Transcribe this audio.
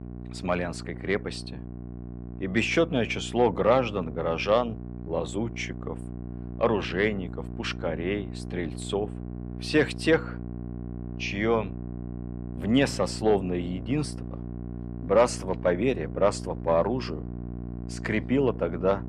Смоленской крепости, и бесчетное число граждан, горожан, лазутчиков, оружейников, пушкарей, стрельцов, всех тех, чье внесословное единство, братство по вере, братство по оружию, скрепило тогда